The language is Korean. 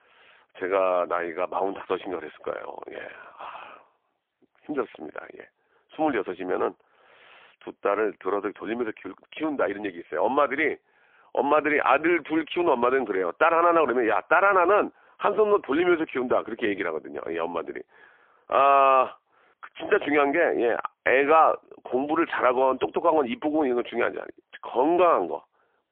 제가 나이가 45인가 그랬을 거예요. 예. 아, 힘들었습니다, 예. 26이면은, 두 딸을 들어서 돌리면서 키운다 이런 얘기 있어요 엄마들이 엄마들이 아들 둘 키우는 엄마들은 그래요 딸하나나 그러면 야딸 하나는 한 손으로 돌리면서 키운다 그렇게 얘기를 하거든요 이 엄마들이 아~ 진짜 중요한 게예 애가 공부를 잘하건 똑똑한 건 이쁘고 이런 건 중요한지 아니지 건강한 거